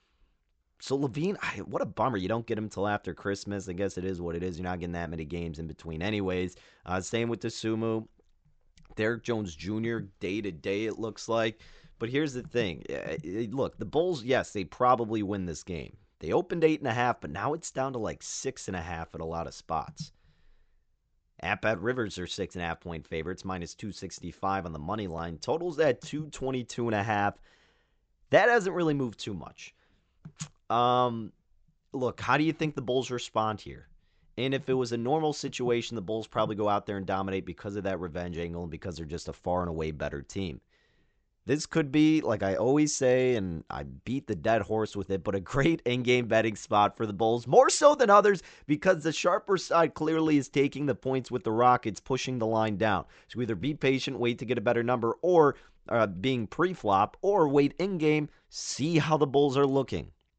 so levine, what a bummer. you don't get him until after christmas. i guess it is what it is. you're not getting that many games in between anyways. Uh, same with the sumo. derek jones jr. day to day, it looks like. but here's the thing. Uh, look, the bulls, yes, they probably win this game. they opened eight and a half, but now it's down to like six and a half at a lot of spots. app at rivers are six and a half point favorites. minus 265 on the money line. total's at 222 and a half. that hasn't really moved too much. Um, look, how do you think the Bulls respond here? And if it was a normal situation, the Bulls probably go out there and dominate because of that revenge angle and because they're just a far and away better team. This could be, like I always say, and I beat the dead horse with it, but a great in game betting spot for the Bulls, more so than others, because the sharper side clearly is taking the points with the Rockets, pushing the line down. So either be patient, wait to get a better number, or uh, being pre flop, or wait in game, see how the Bulls are looking.